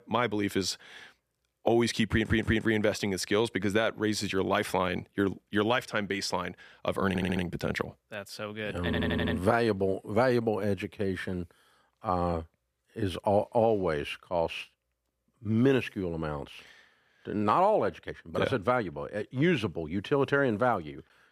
my belief is. Always keep reinvesting in skills because that raises your lifeline, your your lifetime baseline of earning potential. That's so good. Yeah, and valuable, and- valuable education uh, is al- always costs minuscule amounts. Not all education, but yeah. I said valuable, usable, utilitarian value.